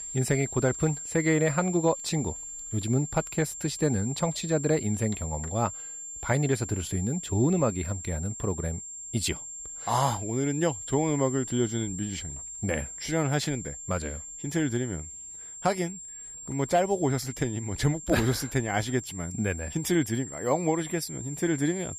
인생이 고달픈 세계인의 한국어 친구. 요즘은 팟캐스트 시대는 청취자들의 인생 경험과 바이닐에서 들을 수 있는 좋은 음악이 함께하는 프로그램이지요. 아 오늘은요 좋은 음악을 들려주는 뮤지션이네 네. 출연을 하시는데 맞아요. 힌트를 드리면 하긴 뭐 짧보고 오셨을 테니 뭐제목보고 오셨을 테니 아시겠지만 네네 힌트를 드리면 영 모르시겠으면 힌트를 드리면